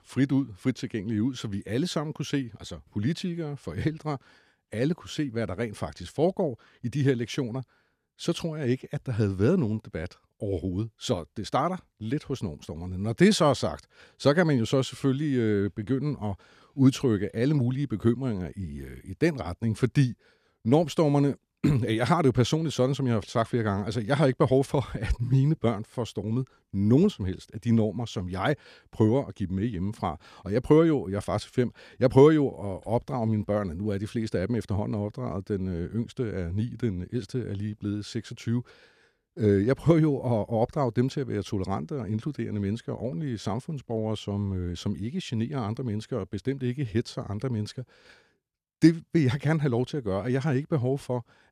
frit ud, frit tilgængelige ud, så vi alle sammen kunne se, altså politikere, forældre, alle kunne se, hvad der rent faktisk foregår i de her lektioner. Så tror jeg ikke, at der havde været nogen debat overhovedet. Så det starter lidt hos normstormerne. Når det så er sagt, så kan man jo så selvfølgelig begynde at udtrykke alle mulige bekymringer i den retning, fordi normstormerne. Jeg har det jo personligt sådan, som jeg har sagt flere gange. Altså, jeg har ikke behov for, at mine børn får stormet nogen som helst af de normer, som jeg prøver at give dem med hjemmefra. Og jeg prøver jo, jeg er faktisk fem, jeg prøver jo at opdrage mine børn, og nu er de fleste af dem efterhånden opdraget, den yngste er ni, den ældste er lige blevet 26. Jeg prøver jo at opdrage dem til at være tolerante og inkluderende mennesker, ordentlige samfundsborgere, som ikke generer andre mennesker og bestemt ikke hetser andre mennesker. Det vil jeg gerne have lov til at gøre, og jeg har ikke behov for.